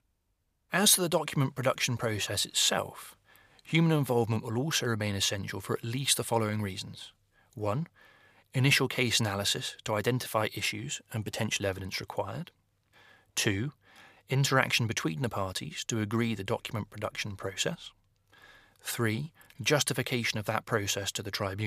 As to the document production process itself, human involvement will also remain essential for at least the following reasons 1. Initial case analysis to identify issues and potential evidence required. 2. Interaction between the parties to agree the document production process. Three, justification of that process to the